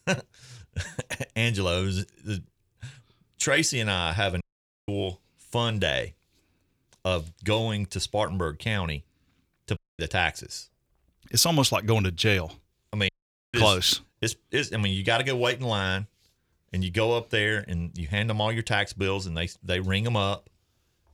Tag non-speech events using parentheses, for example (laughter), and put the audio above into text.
(laughs) Angelo's. Tracy and I have an annual fun day of going to Spartanburg County to the taxes. It's almost like going to jail. I mean, it's, it close. Is, it's, it's, I mean, you got to go wait in line, and you go up there and you hand them all your tax bills, and they they ring them up.